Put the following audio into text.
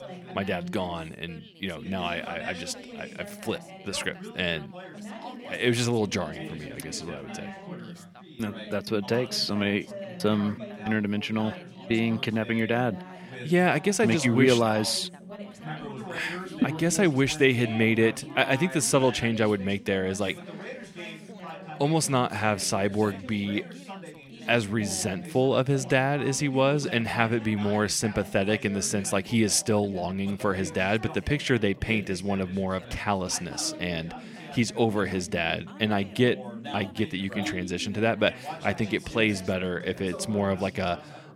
my dad's gone and you know, now I've I, I just I've I flipped the script and it was just a little jarring for me, I guess is what I would say. that's what it takes. Some some interdimensional being kidnapping your dad. Yeah, I guess I make just you realize I guess I wish they had made it. I think the subtle change I would make there is like almost not have Cyborg be as resentful of his dad as he was and have it be more sympathetic in the sense like he is still longing for his dad. But the picture they paint is one of more of callousness and he's over his dad. And I get I get that you can transition to that, but I think it plays better if it's more of like a